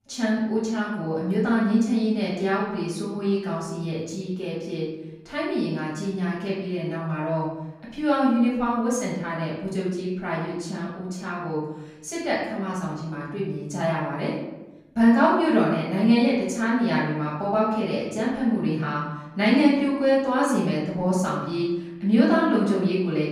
်ချံဦးချာကိုအမြုသာငင်းချင်းရည်နဲ့တရားဥပဒေစိုးမိုးရေးကောင်စီရဲ့အကြီးအကဲဖြစ်ထိုင်းဘရင်ကကြီးညာခဲ့ပြီးတဲ့နောက်မှာတော့အဖြူအောင်း uniform ဝတ်ဆင်ထားတဲ့ဘုជုတ်ကြီးဖရယုတ်ချံဦးချာကိုစစ်တပ်ခမဆောင်ကြီးမှတွေ့မြင်ကြရပါသည်ဗန်ကောက်မြို့တော်နဲ့နိုင်ငံရဲ့တခြားနေရာတွေမှာပေါ်ပေါက်ခဲ့တဲ့အကြမ်းဖက်မှုတွေဟာနိုင်ငံပြိုကွဲသွားစေမဲ့သဘောဆောင်ပြီးအမျိုးသားလုံခြုံရေးကိုလည